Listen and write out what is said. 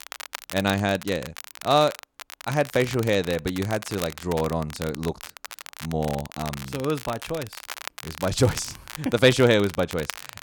and I had yeah. Uh I had facial hair there, but you had to like draw it on so it looked more um, So it was by choice. It was by choice. the facial hair was by choice.